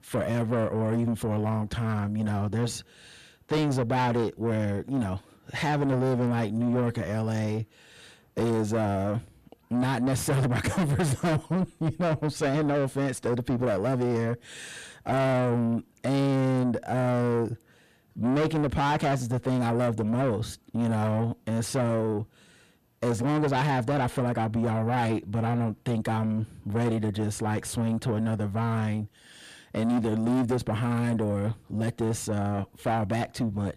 forever or even for a long time. You know, there's things about it where, you know, having to live in like New York or LA is, uh, not necessarily my comfort zone, you know what I'm saying? No offense to the people that love it here. Um and uh making the podcast is the thing I love the most, you know. And so as long as I have that, I feel like I'll be all right, but I don't think I'm ready to just like swing to another vine and either leave this behind or let this uh fall back too